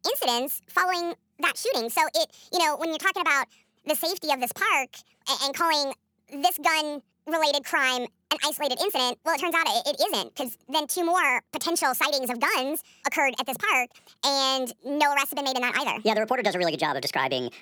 incidents following that shooting so it you know when you're talking about the safety of this park and, and calling this gun-related crime an isolated incident well it turns out it, it isn't because then two more potential sightings of guns occurred at this park, and no arrests have been made in that either. Yeah, the reporter does a really good job of describing